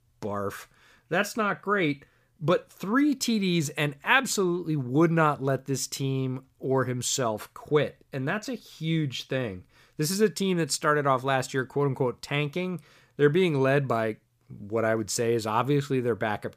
Barf. That's not great. But three TDs and absolutely would not let this team or himself quit. And that's a huge thing. This is a team that started off last year, quote unquote, tanking. They're being led by. What I would say is obviously their backup